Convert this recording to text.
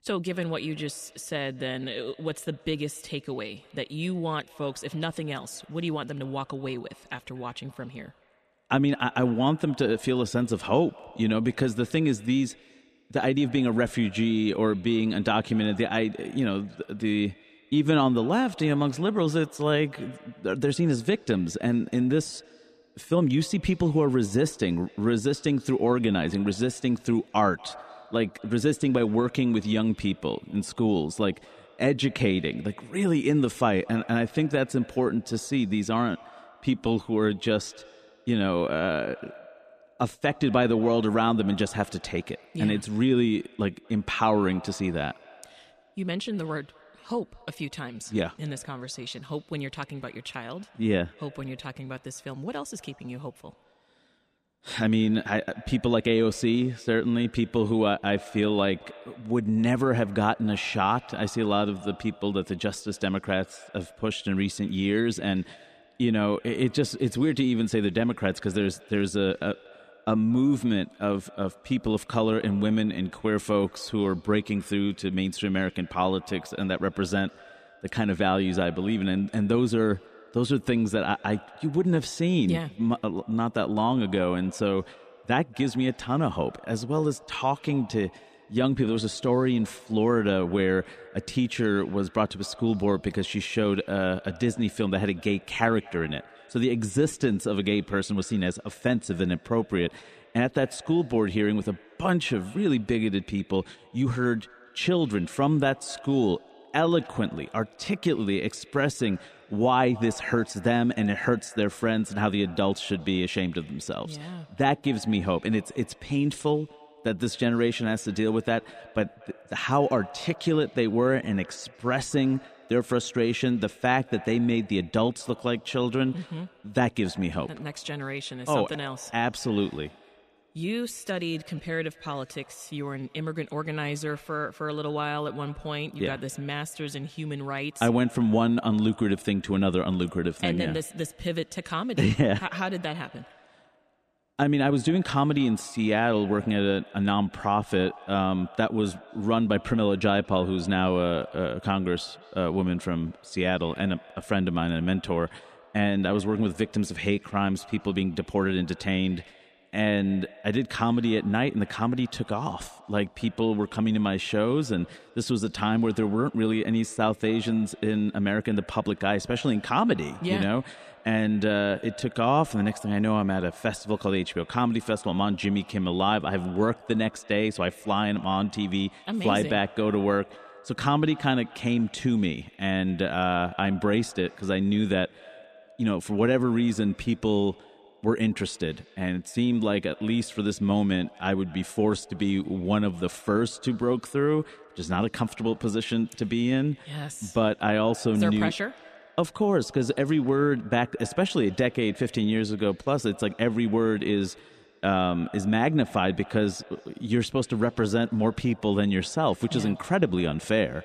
so given what you just said then what's the biggest takeaway that you want folks if nothing else what do you want them to walk away with after watching from here I mean, I want them to feel a sense of hope, you know, because the thing is, these, the idea of being a refugee or being undocumented, the, you know, the, even on the left, you know, amongst liberals, it's like they're seen as victims. And in this film, you see people who are resisting, resisting through organizing, resisting through art, like resisting by working with young people in schools, like educating, like really in the fight. And And I think that's important to see. These aren't people who are just, you know, uh, affected by the world around them, and just have to take it. Yeah. And it's really like empowering to see that. You mentioned the word hope a few times, yeah. in this conversation. Hope when you're talking about your child, yeah. Hope when you're talking about this film. What else is keeping you hopeful? I mean, I, people like AOC, certainly people who I, I feel like would never have gotten a shot. I see a lot of the people that the Justice Democrats have pushed in recent years, and You know, it just—it's weird to even say the Democrats because there's there's a a a movement of of people of color and women and queer folks who are breaking through to mainstream American politics and that represent the kind of values I believe in. And and those are those are things that I I, you wouldn't have seen not that long ago. And so that gives me a ton of hope, as well as talking to. Young people there was a story in Florida where a teacher was brought to a school board because she showed a, a Disney film that had a gay character in it. So the existence of a gay person was seen as offensive and inappropriate. And at that school board hearing with a bunch of really bigoted people, you heard children from that school eloquently, articulately expressing why this hurts them and it hurts their friends and how the adults should be ashamed of themselves. Yeah. That gives me hope and it's it's painful that this generation has to deal with that. But th- how articulate they were in expressing their frustration, the fact that they made the adults look like children, mm-hmm. that gives me hope. That next generation is oh, something else. Absolutely. You studied comparative politics. You were an immigrant organizer for, for a little while at one point. You yeah. got this master's in human rights. I went from one unlucrative thing to another unlucrative thing. And then yeah. this, this pivot to comedy. Yeah. How, how did that happen? I mean, I was doing comedy in Seattle, working at a, a nonprofit um, that was run by Pramila Jayapal, who's now a, a Congress woman from Seattle and a, a friend of mine and a mentor. And I was working with victims of hate crimes, people being deported and detained. And I did comedy at night, and the comedy took off. Like people were coming to my shows, and this was a time where there weren't really any South Asians in America in the public eye, especially in comedy. Yeah. You know, and uh, it took off. And the next thing I know, I'm at a festival called HBO Comedy Festival. I'm on Jimmy came alive. I have work the next day, so I fly in on TV, Amazing. fly back, go to work. So comedy kind of came to me, and uh, I embraced it because I knew that, you know, for whatever reason, people we interested. And it seemed like at least for this moment, I would be forced to be one of the first to broke through, which is not a comfortable position to be in. Yes. But I also is there knew pressure, of course, because every word back, especially a decade, 15 years ago. Plus, it's like every word is um, is magnified because you're supposed to represent more people than yourself, which yeah. is incredibly unfair